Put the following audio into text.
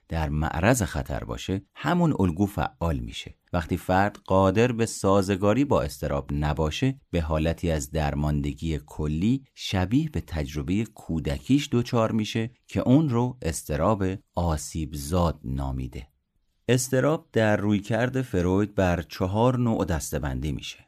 در معرض خطر باشه همون الگو فعال میشه وقتی فرد قادر به سازگاری با استراب نباشه به حالتی از درماندگی کلی شبیه به تجربه کودکیش دوچار میشه که اون رو استراب آسیبزاد نامیده استراب در رویکرد فروید بر چهار نوع دستبنده میشه